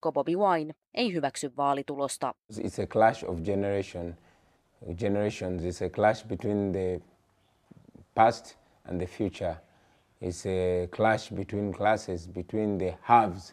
Bobby Wine, ei hyväksy vaalitulosta. It's a clash of generation. a clash between the past and the future. It's a clash between classes, between the haves